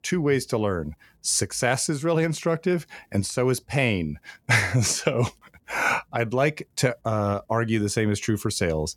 Two ways to learn. Success is really instructive, and so is pain. so, I'd like to uh, argue the same is true for sales.